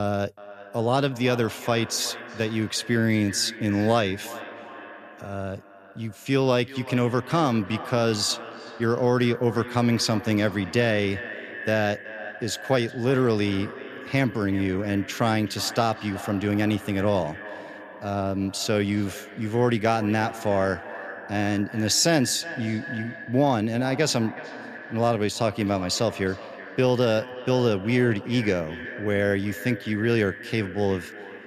a lot of the other fights that you experience in life, uh, you feel like you can overcome because you're already overcoming something every day that is quite literally hampering you and trying to stop you from doing anything at all um, so you've you've already gotten that far and in a sense you you won and i guess i'm in a lot of ways talking about myself here build a build a weird ego where you think you really are capable of